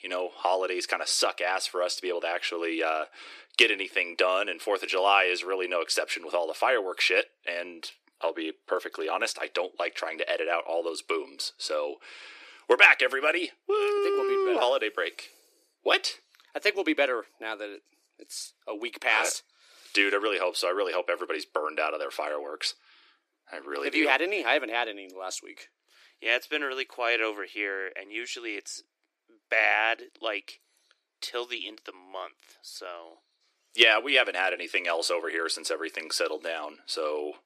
You know, holidays kind of suck ass for us to be able to actually uh, get anything done and 4th of July is really no exception with all the firework shit and I'll be perfectly honest. I don't like trying to edit out all those booms. So we're back, everybody. Woo! I think we'll be better. Holiday break. What? I think we'll be better now that it's a week past. I, dude, I really hope so. I really hope everybody's burned out of their fireworks. I really have do. you had any? I haven't had any the last week. Yeah, it's been really quiet over here, and usually it's bad, like till the end of the month. So Yeah, we haven't had anything else over here since everything settled down, so